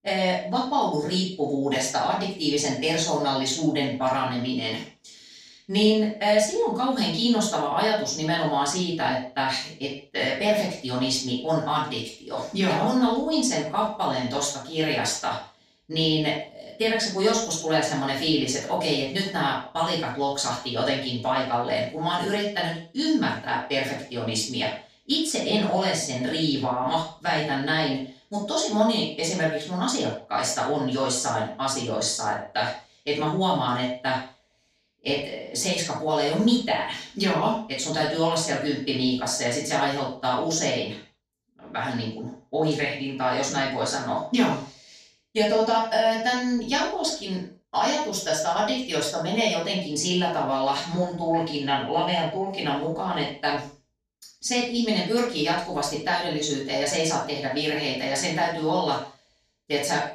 vapaudu riippuvuudesta, addiktiivisen persoonallisuuden paraneminen. Niin silloin kauhean kiinnostava ajatus nimenomaan siitä, että, että perfektionismi on addiktio. Joo. Ja kun mä luin sen kappaleen tuosta kirjasta, niin tiedätkö kun joskus tulee semmoinen fiilis, että okei, että nyt nämä palikat loksahti jotenkin paikalleen, kun mä oon yrittänyt ymmärtää perfektionismia – itse en ole sen riivaama, väitän näin, mutta tosi moni esimerkiksi mun asiakkaista on joissain asioissa, että, että mä huomaan, että puole että ei ole mitään. Joo. Että sun täytyy olla siellä kymppimiikassa ja sit se aiheuttaa usein vähän niin kuin oirehdintaa, jos näin voi sanoa. Joo. Ja tuota, tämän Jamposkin ajatus tästä addiktiosta menee jotenkin sillä tavalla mun tulkinnan, lavean tulkinnan mukaan, että... Se, että ihminen pyrkii jatkuvasti täydellisyyteen ja se ei saa tehdä virheitä ja sen täytyy olla, että